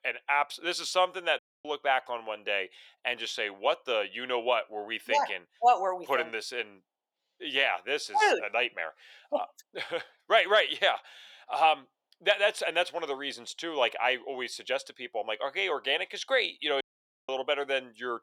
an absolute... This is something that will look back on one day and just say, "What the, you know, what were we thinking? What were we putting thinking? this in?" Yeah, this is really? a nightmare, uh, right? Right? Yeah. Um, that, that's and that's one of the reasons too. Like I always suggest to people, I'm like, okay, organic is great. You know, a little better than your